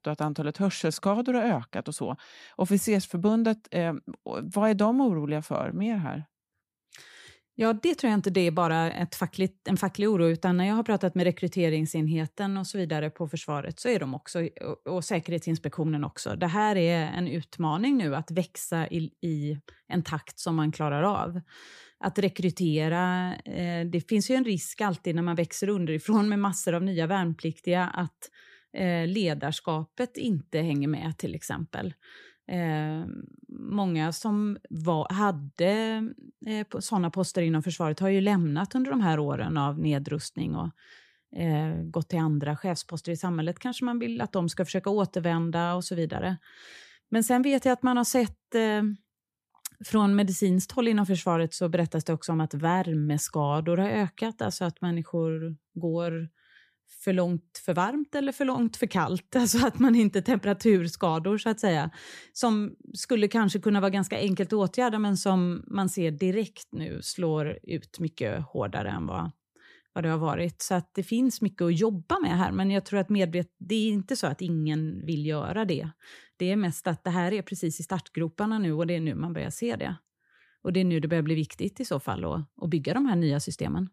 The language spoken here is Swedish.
att antalet hörselskador har ökat och så. Officersförbundet, eh, vad är de oroliga för mer här? Ja Det tror jag inte det är bara ett fackligt, en facklig oro. utan När jag har pratat med rekryteringsenheten och så vidare på försvaret så är de också och säkerhetsinspektionen också. Det här är en utmaning nu, att växa i, i en takt som man klarar av. Att rekrytera. Eh, det finns ju en risk alltid när man växer underifrån med massor av nya värnpliktiga att eh, ledarskapet inte hänger med, till exempel. Eh, många som var, hade eh, sådana poster inom försvaret har ju lämnat under de här åren av nedrustning och eh, gått till andra chefsposter i samhället. Kanske man vill att de ska försöka återvända och så vidare. Men sen vet jag att man har sett eh, från medicinskt håll inom försvaret så berättas det också om att värmeskador har ökat. Alltså att människor går för långt för varmt eller för långt för kallt. så alltså att man inte... Temperaturskador så att säga. Som skulle kanske kunna vara ganska enkelt att åtgärda men som man ser direkt nu slår ut mycket hårdare än vad, vad det har varit. Så att det finns mycket att jobba med här men jag tror att medvet- det är inte så att ingen vill göra det. Det är mest att det här är precis i startgroparna nu och det är nu man börjar se det. Och det är nu det börjar bli viktigt i så fall att, att bygga de här nya systemen.